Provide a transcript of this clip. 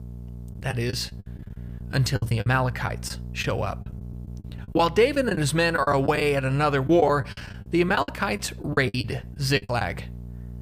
That is until the Amalekites show up. While David and his men are away at another war, the Amalekites raid Ziklag.